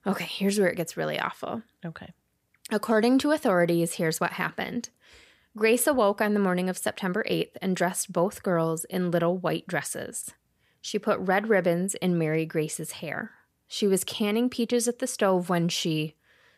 Okay, here's where it gets really awful. Okay. According to authorities, here's what happened. Grace awoke on the morning of September 8th and dressed both girls in little white dresses. She put red ribbons in Mary Grace's hair. She was canning peaches at the stove when she,